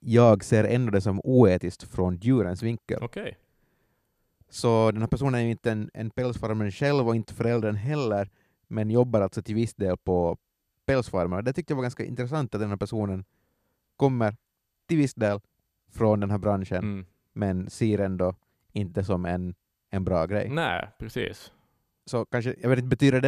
jag ser ändå det som oetiskt från djurens vinkel. Okay. Så den här personen är inte en, en pälsfarmer själv och inte föräldern heller, men jobbar alltså till viss del på pälsfarmer. Det tyckte jag var ganska intressant, att den här personen kommer till viss del från den här branschen, mm. men ser ändå inte som en, en bra grej. Nej, precis. Så kanske, jag vet inte, betyder